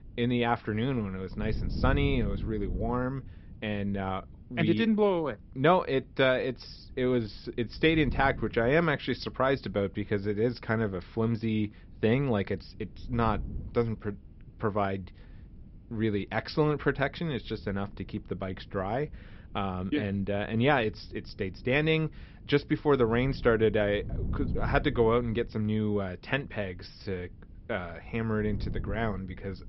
in the afternoon when it was nice and sunny. It was really warm, and uh, and we... it didn't blow away. No, it uh, it's it was it stayed intact, which I am actually surprised about because it is kind of a flimsy thing. Like it's it's not doesn't pro- provide really excellent protection. It's just enough to keep the bikes dry. Um, yeah. and, uh, and yeah, it's, it stayed standing just before the rain started. I, I had to go out and get some new, uh, tent pegs to, uh, hammer it into the ground because